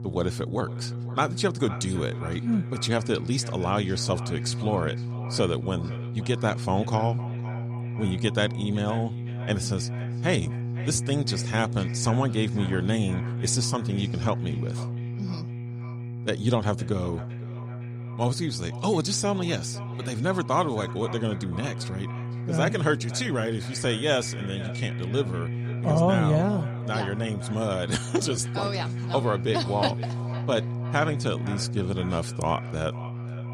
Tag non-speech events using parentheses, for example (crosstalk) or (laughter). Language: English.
the what if it works. Not that you have to go do it, right? Mm. But you have to at least allow yourself to explore it so that when you get that phone call, when you get that email and it says, hey, this thing just happened. Someone gave me your name. Is this something you can help me with? Mm-hmm. That you don't have to go most people oh, it just tell me yes. But they've never thought of like what they're gonna do next, right? Because that no. can hurt you too, right? If you say yes and then you can't deliver because oh, now, yeah. now yeah. your name's mud (laughs) just like oh, yeah. no. over a big wall. (laughs) but having to at least give it enough thought that